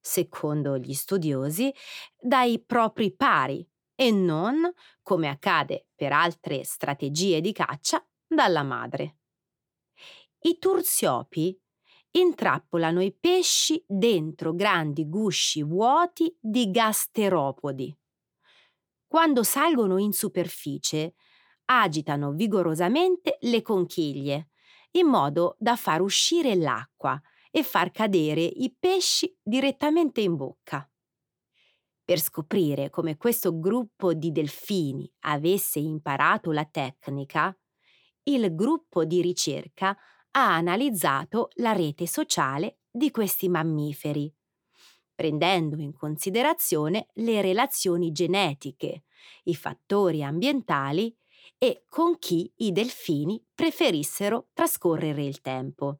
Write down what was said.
Secondo gli studiosi, dai propri pari e non, come accade per altre strategie di caccia, dalla madre. I tursiopi intrappolano i pesci dentro grandi gusci vuoti di gasteropodi. Quando salgono in superficie, agitano vigorosamente le conchiglie in modo da far uscire l'acqua e far cadere i pesci direttamente in bocca. Per scoprire come questo gruppo di delfini avesse imparato la tecnica, il gruppo di ricerca ha analizzato la rete sociale di questi mammiferi, prendendo in considerazione le relazioni genetiche, i fattori ambientali e con chi i delfini preferissero trascorrere il tempo.